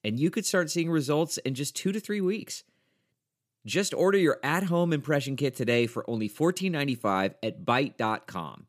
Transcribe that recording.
and you could start seeing results in just two to three weeks. Just order your at home impression kit today for only $14.95 at bite.com.